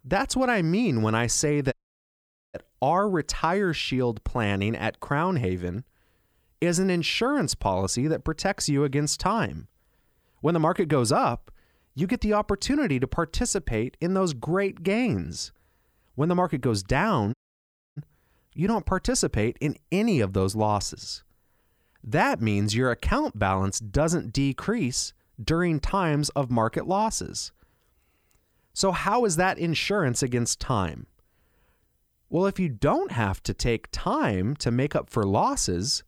That's what I mean when I say that our retire shield planning at Crown Haven is an insurance policy that protects you against time. When the market goes up, you get the opportunity to participate in those great gains. When the market goes down, you don't participate in any of those losses. That means your account balance doesn't decrease. During times of market losses. So, how is that insurance against time? Well, if you don't have to take time to make up for losses,